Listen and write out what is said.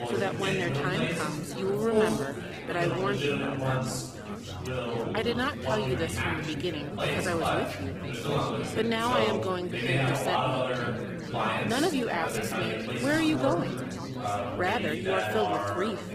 so that when their time comes, you will remember that I warned you about them. I did not tell you this from the beginning because I was with you, but now I am going to him who sent me. None of you asks me, Where are you going? Rather, you are filled with grief